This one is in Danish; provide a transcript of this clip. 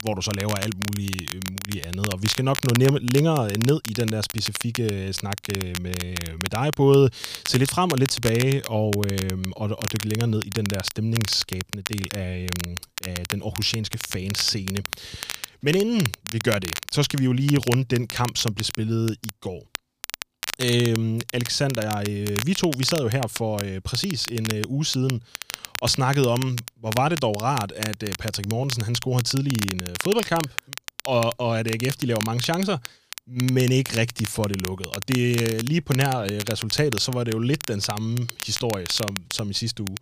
hvor du så laver alt muligt, muligt andet Og vi skal nok nå næ- længere ned i den der specifikke snak øh, med, med dig Både se lidt frem og lidt tilbage Og, øh, og, og dykke længere ned i den der stemningsskabende del af, øh, af den aarhusianske fanscene Men inden vi gør det, så skal vi jo lige runde den kamp, som blev spillet i går øh, Alexander og øh, jeg, vi to, vi sad jo her for øh, præcis en øh, uge siden og snakket om, hvor var det dog rart at Patrick Mortensen han scorede tidligt i en fodboldkamp og og at AGF de laver mange chancer, men ikke rigtig for det lukket. Og det lige på nær resultatet, så var det jo lidt den samme historie som som i sidste uge. Øh,